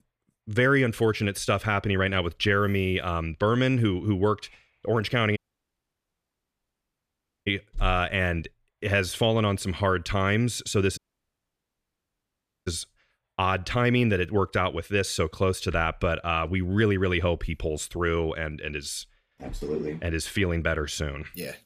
very unfortunate stuff happening right now with Jeremy um, Berman, who who worked Orange County uh, and has fallen on some hard times so this is odd timing that it worked out with this so close to that but uh we really really hope he pulls through and and is absolutely and is feeling better soon yeah